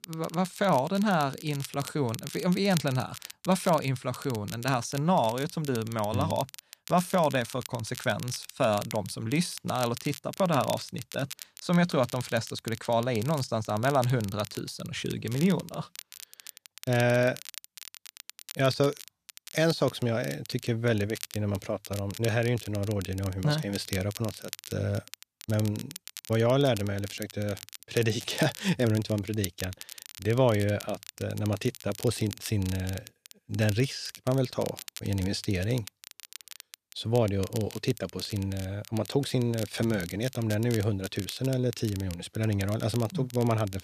vad, vad får den här inflationen, egentligen här, vad får inflationen, det här scenariot som du målar upp, mm. vad får det för konsekvens för de som lyssnar eller tittar på det här avsnittet, som jag tror att de flesta skulle kvala in någonstans där mellan 100 000 och 20 miljoner? En sak som jag tycker är väldigt viktig när man pratar om, det här är ju inte någon rådgivning om hur man Nej. ska investera på något sätt, men vad jag lärde mig, eller försökte predika, även om det inte var en predikan, det var ju att när man tittar på sin, sin, den risk man vill ta i en investering, så var det att, att titta på sin, om man tog sin förmögenhet, om den nu är hundratusen eller tio miljoner, spelar ingen roll. Alltså man tog vad man hade